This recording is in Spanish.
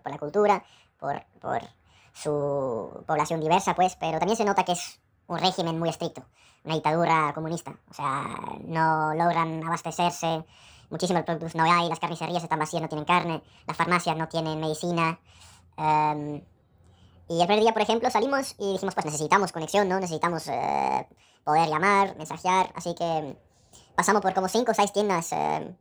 por la cultura, por, por su población diversa, pues, pero también se nota que es un régimen muy estricto, una dictadura comunista, o sea, no logran abastecerse muchísimos productos no hay las carnicerías están vacías no tienen carne las farmacias no tienen medicina um, y el primer día por ejemplo salimos y dijimos pues necesitamos conexión no necesitamos uh, poder llamar, mensajear así que um, pasamos por como cinco o seis tiendas uh,